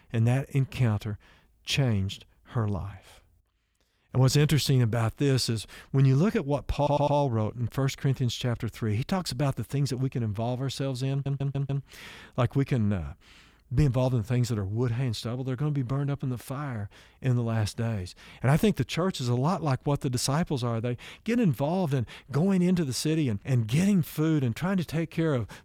and that encounter changed her life and what's interesting about this is when you look at what paul wrote in first corinthians chapter three he talks about the things that we can involve ourselves in like we can uh, be involved in things that are wood, hay, and stubble. They're going to be burned up in the fire in the last days. And I think the church is a lot like what the disciples are. They get involved in going into the city and, and getting food and trying to take care of